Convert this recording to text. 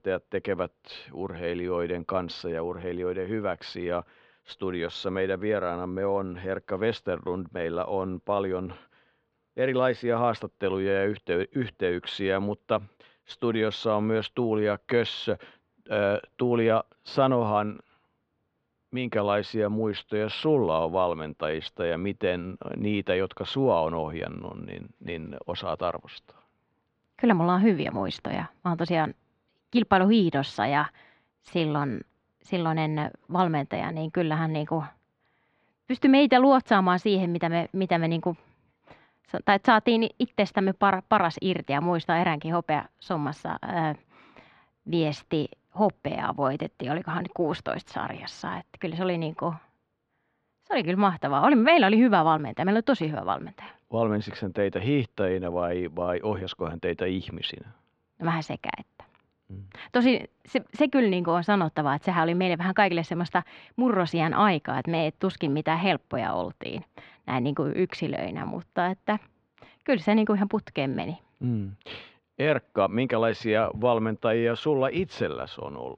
tekevät urheilijoiden kanssa ja urheilijoiden hyväksi? Ja studiossa meidän vieraanamme on Herkka Westerlund. Meillä on paljon erilaisia haastatteluja ja yhtey- yhteyksiä, mutta studiossa on myös Tuulia Kössö. Äh, tuulia, sanohan, minkälaisia muistoja sulla on valmentajista ja miten niitä, jotka sua on ohjannut, niin, niin osaat arvostaa? Kyllä mulla on hyviä muistoja. Mä oon tosiaan kilpailuhiidossa ja silloin, silloin en valmentaja, niin kyllähän niin kuin pystyi meitä luotsaamaan siihen, mitä me, mitä me niin kuin, tai että saatiin itsestämme par, paras irti. Ja muistan eräänkin hopeasummassa ö, viesti, hopeaa voitettiin, olikohan 16 sarjassa. Kyllä se oli, niin kuin, se oli kyllä mahtavaa. Meillä oli hyvä valmentaja, meillä oli tosi hyvä valmentaja valmensiksi teitä hiihtäjinä vai, vai teitä ihmisinä? vähän sekä että. Mm. Tosin se, se, kyllä niin kuin on sanottavaa, että sehän oli meille vähän kaikille semmoista murrosian aikaa, että me ei tuskin mitään helppoja oltiin näin niin kuin yksilöinä, mutta että kyllä se niin kuin ihan putkeen meni. Mm. Erkka, minkälaisia valmentajia sulla itselläsi on